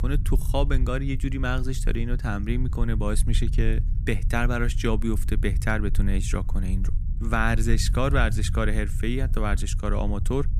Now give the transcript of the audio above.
تو خواب انگار یه جوری مغزش داره اینو تمرین میکنه باعث میشه که بهتر براش جا بیفته بهتر بتونه اجرا کنه این رو ورزشکار ورزشکار حرفه‌ای حتی ورزشکار آماتور